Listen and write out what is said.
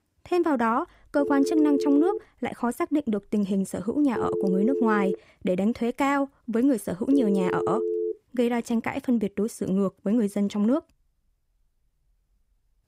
Thêm vào đó, cơ quan chức năng trong nước lại khó xác định được tình hình sở hữu nhà ở của người nước ngoài để đánh thuế cao với người sở hữu nhiều nhà ở gây ra tranh cãi phân biệt đối xử ngược với người dân trong nước.